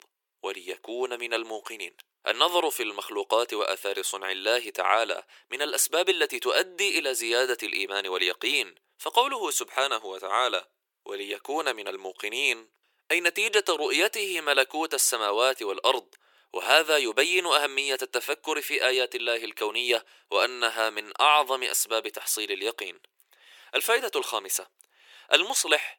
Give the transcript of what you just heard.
وليكون من الموقنين. النظر في المخلوقات وآثار صنع الله تعالى من الأسباب التي تؤدي إلى زيادة الإيمان واليقين، فقوله سبحانه وتعالى: وليكون من الموقنين، أي نتيجة رؤيته ملكوت السماوات والأرض، وهذا يبين اهميه التفكر في ايات الله الكونيه وانها من اعظم اسباب تحصيل اليقين الفائده الخامسه المصلح